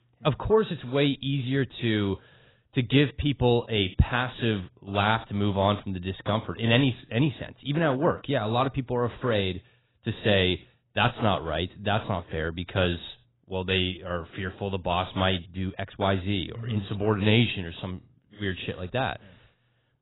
Of course it's way easier to to give people a passive laugh to move on from the discomfort in any any sense even at work. Yeah, a lot of people are afraid to say that's not right, that's not fair because well they are fearful the boss might do XYZ or mm-hmm. insubordination or some weird shit like that. Yeah.